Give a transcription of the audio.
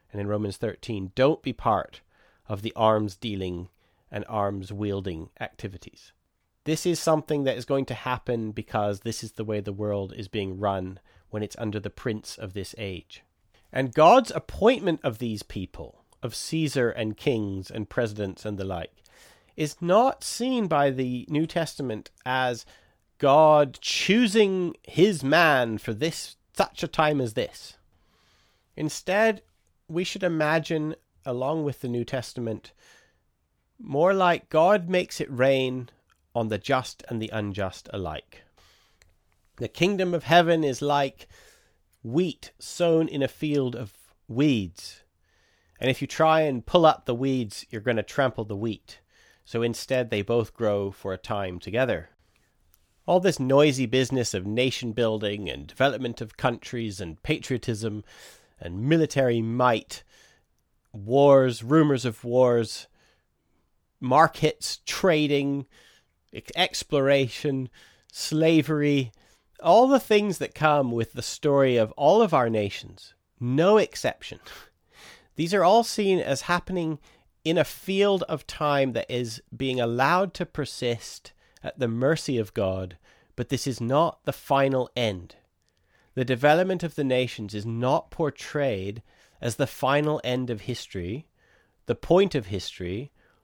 And in Romans 13, don't be part of the arms dealing and arms wielding activities this is something that is going to happen because this is the way the world is being run when it's under the prince of this age and god's appointment of these people of caesar and kings and presidents and the like is not seen by the new testament as god choosing his man for this such a time as this instead we should imagine along with the new testament more like god makes it rain on the just and the unjust alike the kingdom of heaven is like wheat sown in a field of weeds and if you try and pull up the weeds you're going to trample the wheat so instead they both grow for a time together all this noisy business of nation building and development of countries and patriotism and military might wars rumors of wars markets trading Exploration, slavery, all the things that come with the story of all of our nations, no exception. These are all seen as happening in a field of time that is being allowed to persist at the mercy of God, but this is not the final end. The development of the nations is not portrayed as the final end of history, the point of history,